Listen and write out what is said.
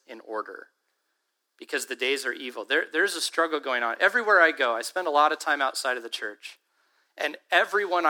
in order because the days are evil. There, there's a struggle going on. Everywhere I go, I spend a lot of time outside of the church, and everyone